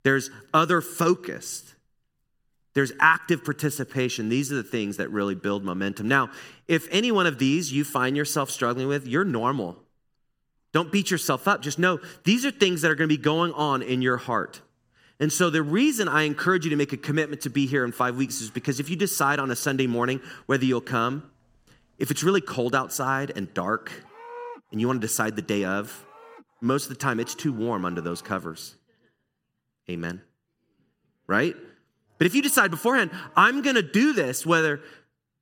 there's other focused there's active participation these are the things that really build momentum now if any one of these you find yourself struggling with you're normal don't beat yourself up just know these are things that are going to be going on in your heart and so, the reason I encourage you to make a commitment to be here in five weeks is because if you decide on a Sunday morning whether you'll come, if it's really cold outside and dark and you want to decide the day of, most of the time it's too warm under those covers. Amen. Right? But if you decide beforehand, I'm going to do this, whether